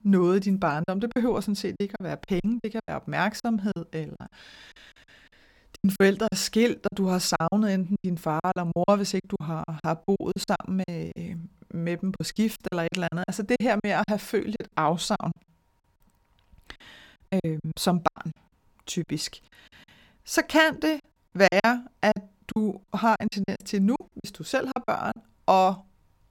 noget i din barndom. Det behøver sådan set ikke at være penge, det kan være opmærksomhed, eller dine forældre er skilt, og du har savnet enten din far eller mor, hvis ikke du har, har boet sammen med, med dem på skift eller et eller andet. Altså det her med at have følt et afsavn øhm, som barn, typisk. Så kan det være, at du har en tendens til nu, hvis du selv har børn, at